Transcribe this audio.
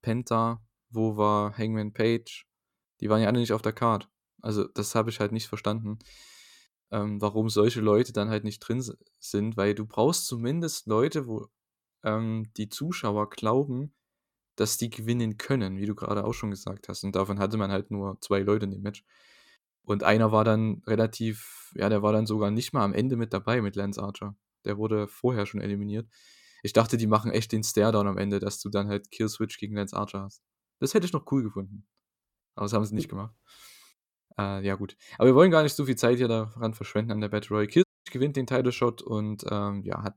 Penta, wo war Hangman Page, die waren ja alle nicht auf der Card, Also das habe ich halt nicht verstanden, ähm, warum solche Leute dann halt nicht drin sind, weil du brauchst zumindest Leute, wo ähm, die Zuschauer glauben, dass die gewinnen können, wie du gerade auch schon gesagt hast. Und davon hatte man halt nur zwei Leute in dem Match. Und einer war dann relativ, ja, der war dann sogar nicht mal am Ende mit dabei mit Lance Archer. Der wurde vorher schon eliminiert. Ich dachte, die machen echt den Stairdown am Ende, dass du dann halt Killswitch gegen Lance Archer hast. Das hätte ich noch cool gefunden. Aber das haben sie nicht gemacht. Äh, ja, gut. Aber wir wollen gar nicht so viel Zeit hier daran verschwenden an der Battle Royale. Killswitch gewinnt den Title Shot und ähm, ja, hat